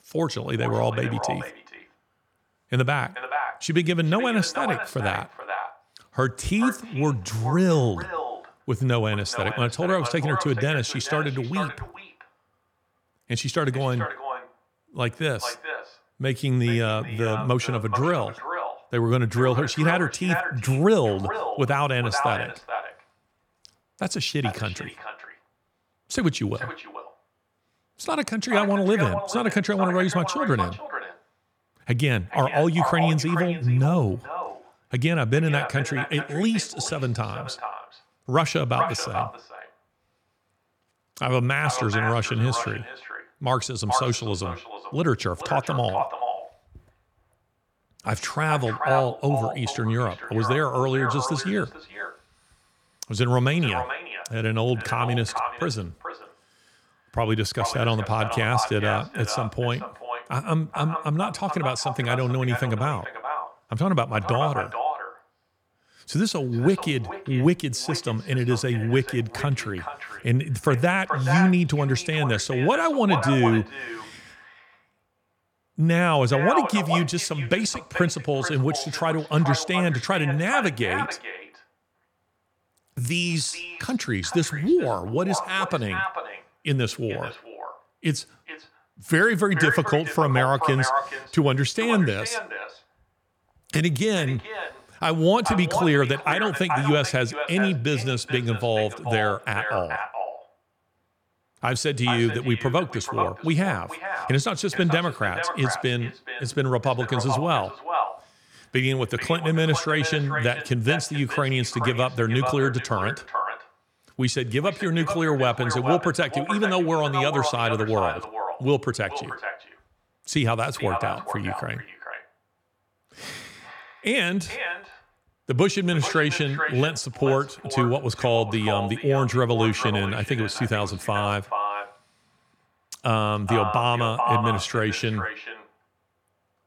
Fortunately, they were all baby teeth in the back. She'd been given no anesthetic for that. Her teeth were drilled with no anesthetic. When I told her I was taking her to a dentist, she started to weep. And she started going like this, making the, uh, the motion of a drill they were going to drill her she'd had her teeth drilled without anesthetic that's a shitty country say what you will it's not a country i want to live in it's not a country i want to raise my children in again are all ukrainians evil no again i've been in that country at least 7 times russia about the same i have a masters in russian history marxism socialism literature i've taught them all I've traveled all over Eastern Europe. I was there earlier just this year. I was in Romania at an old communist prison. We'll probably discuss that on the podcast at uh, at some point. I'm, I'm, I'm not talking about something I don't know anything about. I'm talking about my daughter. So, this is a wicked, wicked system, and it is a wicked country. And for that, you need to understand this. So, what I want to do now is i want to give you just some basic principles in which to try to understand to try to navigate these countries this war what is happening in this war it's very very difficult for americans to understand this and again i want to be clear that i don't think the us has any business being involved there at all I've said to you that we provoked this war. We have. And it's not just been Democrats, it's been it's been Republicans as well. Beginning with the Clinton administration that convinced the Ukrainians to give up their nuclear deterrent. We said give up your nuclear weapons and we'll protect you even though we're on the other side of the world. We'll protect you. See how that's worked out for Ukraine. And the bush administration lent support to what was called the, um, the orange revolution in i think it was 2005 um, the obama administration